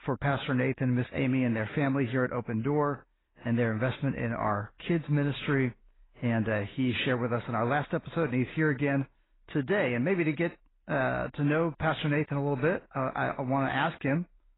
for pastor nathan miss amy and their family here at open door and their investment in our kids ministry and uh, he shared with us in our last episode and he's here again. Today and maybe to get uh, to know Pastor Nathan a little bit, uh, I, I want to ask him